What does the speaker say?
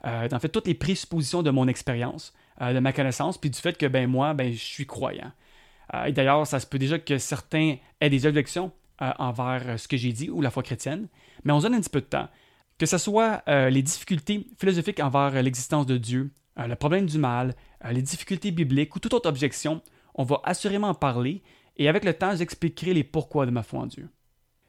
en fait, toutes les présuppositions de mon expérience de ma connaissance, puis du fait que ben moi ben je suis croyant. Euh, et d'ailleurs ça se peut déjà que certains aient des objections euh, envers ce que j'ai dit ou la foi chrétienne. Mais on donne un petit peu de temps. Que ce soit euh, les difficultés philosophiques envers l'existence de Dieu, euh, le problème du mal, euh, les difficultés bibliques ou toute autre objection, on va assurément en parler. Et avec le temps, j'expliquerai les pourquoi de ma foi en Dieu.